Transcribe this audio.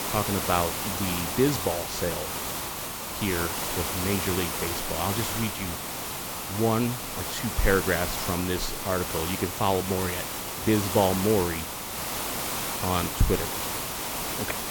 talking about the BizBall sale here with Major League Baseball. I'll just read you one or two paragraphs from this article. You can follow Maury at Maury on Twitter. Okay.